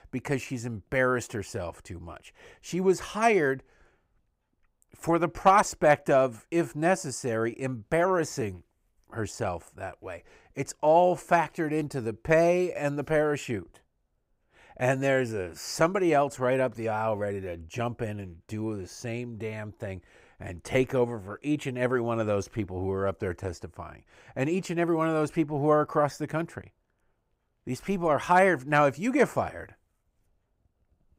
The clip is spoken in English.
because she's embarrassed herself too much. She was hired for the prospect of, if necessary, embarrassing herself that way. It's all factored into the pay and the parachute. And there's a, somebody else right up the aisle ready to jump in and do the same damn thing and take over for each and every one of those people who are up there testifying and each and every one of those people who are across the country. These people are hired. Now, if you get fired,